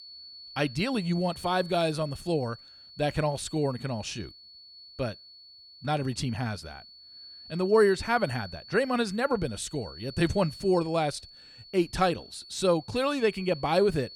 ideally you want five guys on the floor that can all score and can all shoot but not every team has that and the warriors haven't had that Draymond has never been a scorer yet they've won four the last Eight titles. So clearly they can get by with it.